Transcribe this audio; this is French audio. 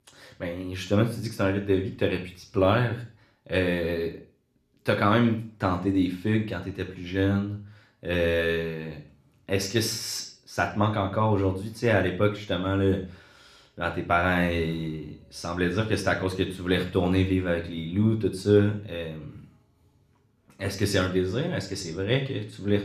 Mais... T'sais. Bien, justement, tu dis que c'est un rite de vie que tu aurais pu t'y plaire. Euh, tu as quand même tenté des fugues quand tu étais plus jeune. Euh, est-ce que ça te manque encore aujourd'hui? Tu sais, à l'époque, justement, là, quand tes parents semblaient dire que c'était à cause que tu voulais retourner vivre avec les loups, tout ça. Euh, est-ce que c'est un désir? Est-ce que c'est vrai que tu voulais